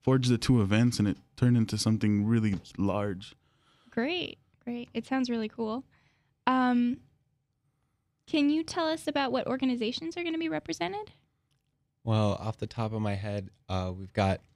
forge the two events, and it turned into something really large. Great, great. It sounds really cool. Um, can you tell us about what organizations are going to be represented? Well, off the top of my head, uh, we've got